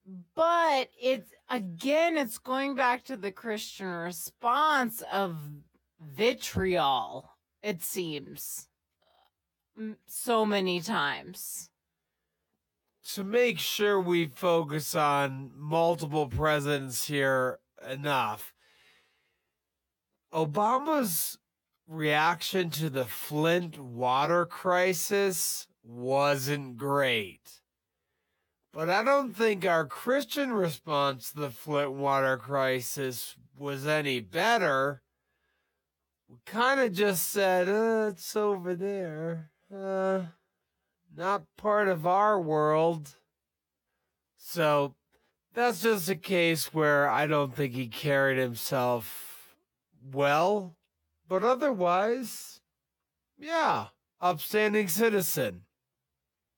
but it's again, it's going back to the Christian response of vitriol. It seems so many times to make sure we focus on multiple presidents here enough. Obama's reaction to the Flint water crisis wasn't great. But I don't think our Christian response to the Flint water crisis was any better. We kind of just said, uh, it's over there. Uh, not part of our world. So that's just a case where I don't think he carried himself well. But otherwise, yeah, upstanding citizen.